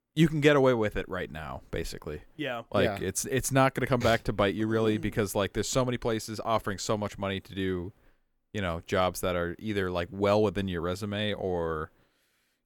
you can get away with it right now, basically. Yeah. Like yeah. it's it's not gonna come back to bite you really because like there's so many places offering so much money to do, you know, jobs that are either like well within your resume or